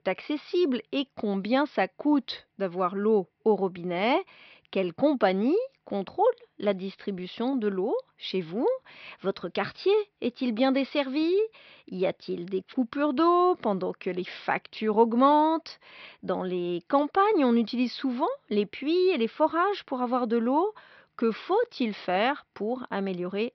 accessible et combien ça coûte d'avoir l'eau au robinet? Quelle compagnie contrôle la distribution de l'eau chez vous? Votre quartier est il bien desservi? Y a t-il des coupures d'eau pendant que les factures augmentent? Dans les campagnes on utilise souvent les puits et les forages pour avoir de l'eau que faut-il faire pour améliorer